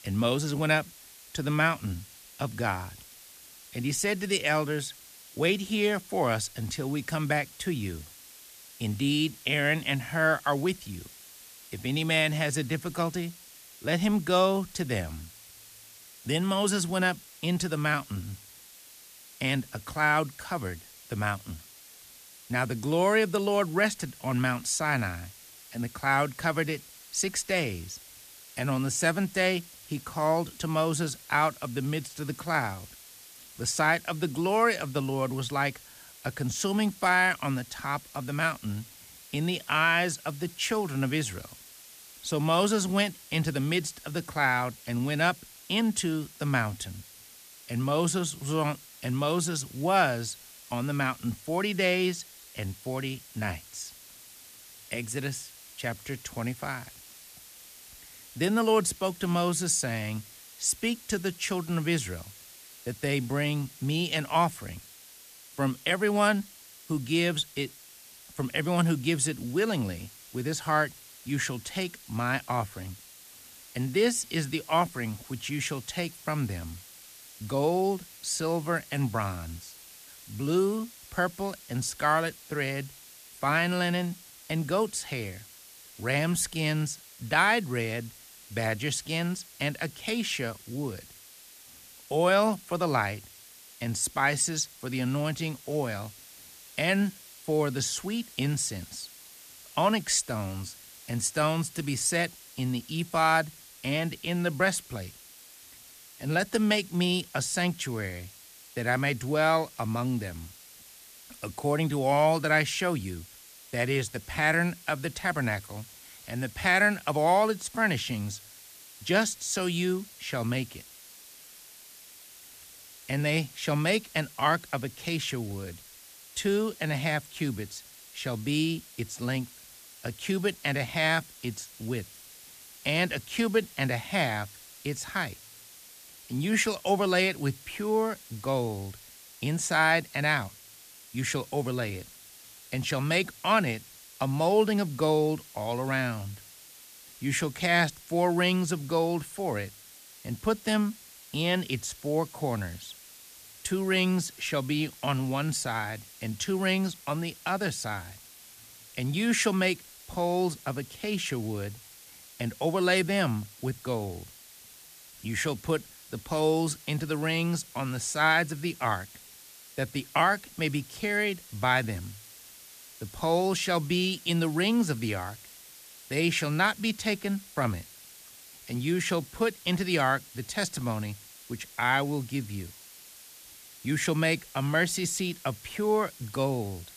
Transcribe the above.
and moses went up to the mountain of god and he said to the elders, "Wait here for us until we come back to you. Indeed, Aaron and her are with you. If any man has a difficulty, let him go to them." Then Moses went up into the mountain, and a cloud covered the mountain. Now the glory of the Lord rested on Mount Sinai, and the cloud covered it 6 days, and on the 7th day he called to Moses out of the midst of the cloud. The sight of the glory of the Lord was like a consuming fire on the top of the mountain in the eyes of the children of Israel. So Moses went into the midst of the cloud and went up into the mountain. And Moses was on, and Moses was on the mountain forty days and forty nights. Exodus chapter 25. Then the Lord spoke to Moses, saying, Speak to the children of Israel that they bring me an offering from everyone who gives it from everyone who gives it willingly with his heart you shall take my offering and this is the offering which you shall take from them gold silver and bronze blue purple and scarlet thread fine linen and goats hair ram skins dyed red badger skins and acacia wood Oil for the light, and spices for the anointing oil, and for the sweet incense, onyx stones, and stones to be set in the ephod and in the breastplate, and let them make me a sanctuary, that I may dwell among them. According to all that I show you, that is the pattern of the tabernacle, and the pattern of all its furnishings, just so you shall make it. And they shall make an ark of acacia wood, two and a half cubits shall be its length, a cubit and a half its width, and a cubit and a half its height. And you shall overlay it with pure gold, inside and out you shall overlay it, and shall make on it a molding of gold all around. You shall cast four rings of gold for it, and put them. In its four corners. Two rings shall be on one side, and two rings on the other side. And you shall make poles of acacia wood, and overlay them with gold. You shall put the poles into the rings on the sides of the ark, that the ark may be carried by them. The poles shall be in the rings of the ark, they shall not be taken from it. And you shall put into the ark the testimony which I will give you. You shall make a mercy seat of pure gold,